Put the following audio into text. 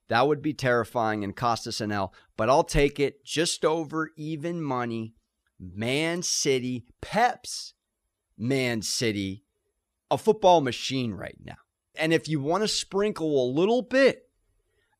That would be terrifying and cost us an L. But I'll take it just over even money. Man City, Peps. Man City a football machine right now. And if you want to sprinkle a little bit,